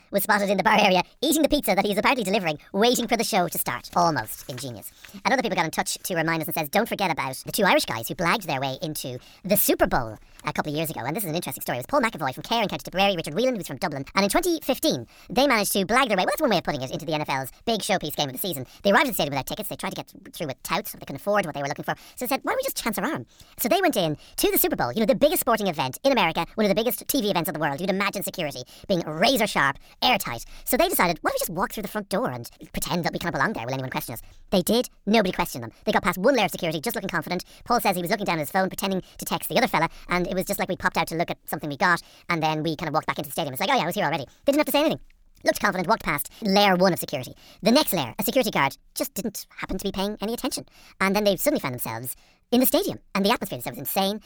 was spotted in the bar area, eating the pizza that he is apparently delivering, waiting for the show to start. Almost ingenious. And other people got in touch to remind us and says, "Don't forget about the two Irish guys who blagged their way into the Super Bowl. A couple of years ago, and this is an interesting story. It was Paul McAvoy from Cairn, County Tipperary, Richard Whelan, who's from Dublin, and in 2015 they managed to blag their way. Well, that's one way of putting it into the NFL's big showpiece game of the season. They arrived at the stadium without tickets. They tried to get through with touts, but so they couldn't afford what they were looking for. So they said, Why don't we just chance our arm? So they went in to the Super Bowl, you know, the biggest sporting event in America, one of the biggest TV events of the world. You'd imagine security being razor sharp, airtight. So they decided, what if we just walk through the front door and pretend that we kind of belong there will anyone question us? They did. Nobody questioned them. They got past one layer of security just looking confident. Paul says he was looking down at his phone, pretending to text the other fella, and it was just like we popped out to look at something we got and then we kind of walked back into the stadium. It's like, oh yeah, I was here already. They didn't have to say anything. Looked confident, walked past layer one of security. The next layer, a security guard, just didn't happen to be paying any attention. And then they suddenly found themselves in the stadium. And the atmosphere, they said, was insane.